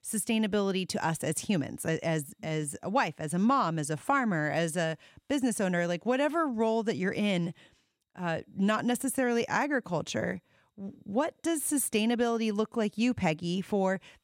sustainability to us as humans, as as a wife, as a mom, as a farmer, as a business owner, like whatever role that you're in, uh, not necessarily agriculture what does sustainability look like you peggy for